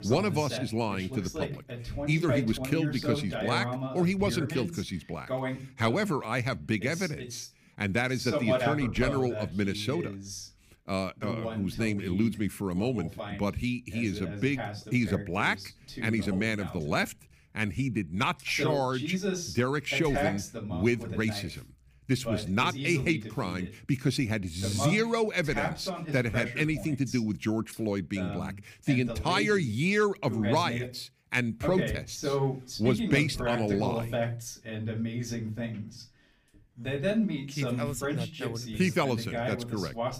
One of us is lying to the public either he was killed because he's black or he wasn't killed because he's black. however, I have big evidence and that is that the Attorney General of Minnesota uh, uh, whose name eludes me for a moment, but he he is a big, he's a black, and he's a man of the left, and he did not charge Derek Chauvin with racism. This was not a hate crime because he had zero evidence that it had anything to do with George Floyd being black. The entire year of riots and protests was based on a lie. Keith Ellison, not, that wouldn't have been... Keith that. Ellison, that's correct.